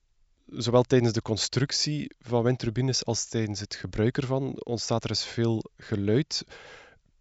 Zowel tijdens de constructie van windturbines als tijdens het gebruik ervan ontstaat er eens veel geluid.